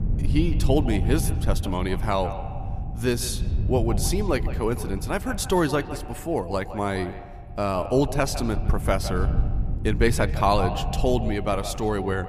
he told me his testimony of how this, what would seem like a coincidence, and I've heard stories like this before. Like my uh, Old Testament professor in Bayside College told me about a story where